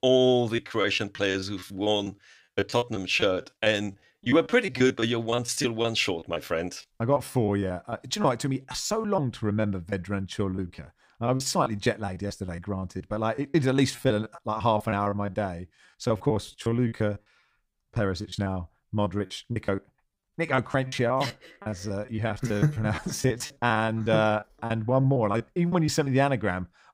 all the Croatian players who've worn a Tottenham shirt. And you were pretty good, but you're one, still one short, my friend. I got four, yeah. Uh, do you know, it took me so long to remember Vedran Čorluka. I was slightly jet lagged yesterday, granted, but like, it did at least fill in, like half an hour of my day. So, of course, Čorluka... Perisic, now Modric, Nico, Nico Crenshaw, as uh, you have to pronounce it, and, uh, and one more. Like, even when you sent me the anagram,